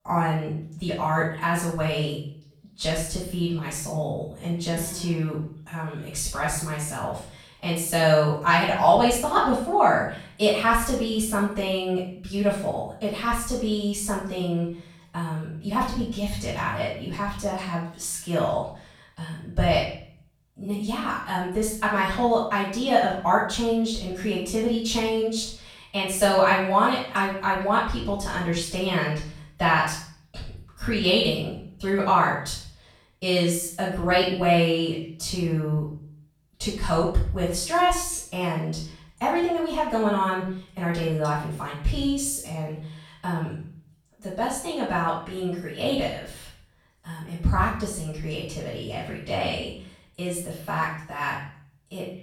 on the art as a way just to feed my soul and just mm. to um, express myself. And so I had always thought before it has to be something beautiful. It has to be something um, you have to be gifted at it. You have to have skill. Um, but n- yeah, um, this, uh, my whole idea of art changed and creativity changed. And so I want it, I, I want people to understand that creating through art is a great way to To cope with stress and everything that we have going on in our daily life, and find peace. And um, the best thing about being creative um, and practicing creativity every day is the fact that it